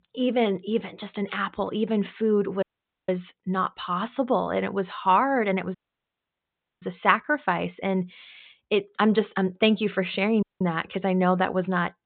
even even just an apple even food was not possible and it was hard and it was a sacrifice and it. I'm just. I'm. Um, thank you for sharing that because I know that was not.